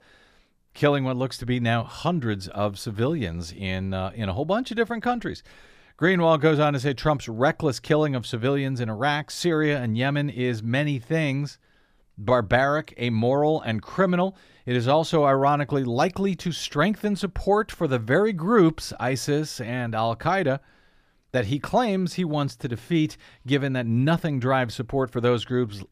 killing what looks to be now hundreds of civilians in uh, in a whole bunch of different countries. Greenwald goes on to say Trump's reckless killing of civilians in Iraq, Syria, and Yemen is many things. Barbaric, amoral, and criminal. It is also ironically likely to strengthen support for the very groups ISIS and Al Qaeda that he claims he wants to defeat, given that nothing drives support for those groups